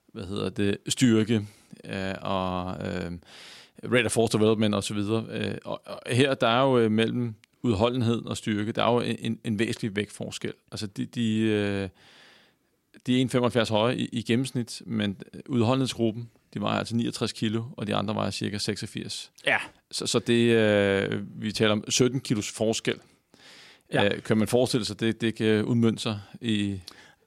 hvad hedder det, styrke og øh, rate of force development osv. Og, og, her der er jo mellem udholdenhed og styrke, der er jo en, en væsentlig forskel. Altså de, de, de, er 1,75 høje i, i gennemsnit, men udholdenhedsgruppen, de vejer altså 69 kilo, og de andre vejer cirka 86. Ja. Så, så det, vi taler om 17 kilos forskel. Ja. kan man forestille sig, at det, det kan udmønne sig i,